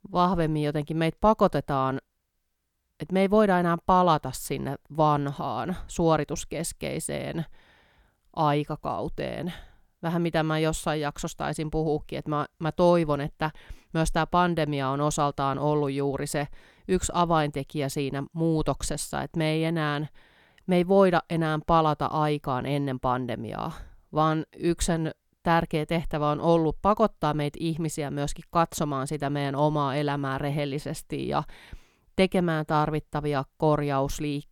Vahvemmin jotenkin meitä pakotetaan, että me ei voida enää palata sinne vanhaan suorituskeskeiseen aikakauteen vähän mitä mä jossain jaksossa taisin puhuukin, että mä, mä, toivon, että myös tämä pandemia on osaltaan ollut juuri se yksi avaintekijä siinä muutoksessa, että me ei enää, me ei voida enää palata aikaan ennen pandemiaa, vaan yksi Tärkeä tehtävä on ollut pakottaa meitä ihmisiä myöskin katsomaan sitä meidän omaa elämää rehellisesti ja tekemään tarvittavia